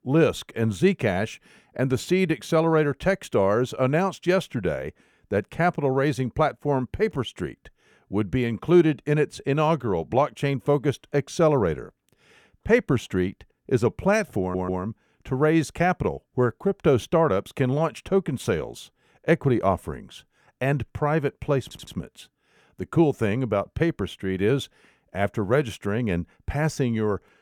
Lisk, and Zcash, and the seed accelerator Techstars, announced yesterday that capital raising platform PaperStreet would be included in its inaugural blockchain focused accelerator. PaperStreet is a platform to raise capital where crypto startups can launch token sales. Equity offerings, and private placements. The cool thing about Paper Street is, after registering and passing your